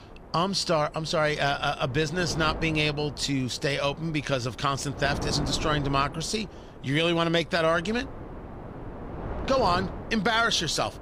I'm, star- I'm sorry, uh, a business not being able to stay open because of constant theft isn't destroying democracy? You really want to make that argument? Go on, embarrass yourself.